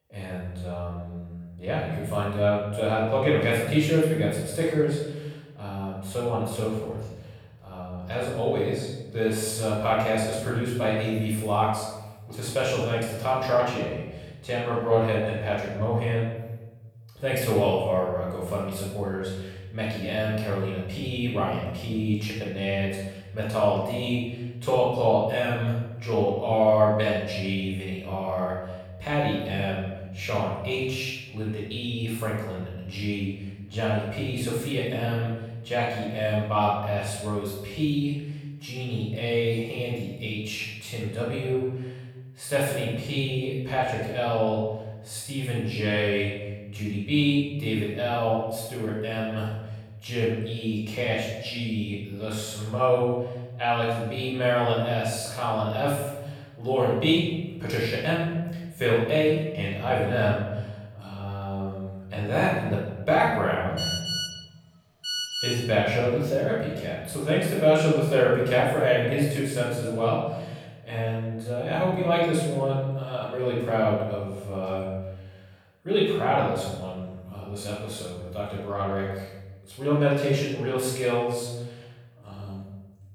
And um, yeah, you can find out uh, how to plug in. We got some t-shirts, we got some stickers, um, so on and so forth. Uh, as always, this uh, podcast is produced by AV Flocks with a special thanks to Tom Trottier, Tamara Broadhead, and Patrick Mohan. Thanks to all of our uh, GoFundMe supporters Meki M, Carolina P, Ryan P, Chip and Nads, Metal D, Tall Paul M, Joel R, Ben G, Vinny R, Patty M, Sean H, Linda E, Franklin G, Johnny P, Sophia M, Jackie M, Bob S, Rose P, Jeannie A, Handy H, Tim W, Stephanie P, Patrick L, Stephen J, Judy B, David L, Stuart M, Jim E, Cash G, The Smo, Alex B, Marilyn S, Colin F, Lauren B, patricia m phil a and ivan m um, and that in the background is basho the therapy cat so thanks to basho the therapy cat for adding his two cents as well and uh, i hope you like this one uh, i'm really proud of uh, really proud of this one uh, this episode with dr broderick it's real meditation real skills um,